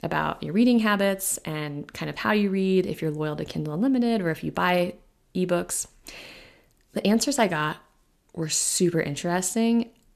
about your reading habits and kind of how you read if you're loyal to kindle unlimited or if you buy ebooks the answers i got were super interesting